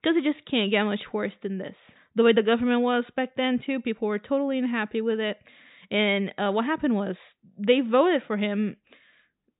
it just can't get much worse than this. The way the government was back then, too, people were totally unhappy with it. And uh, what happened was they voted for him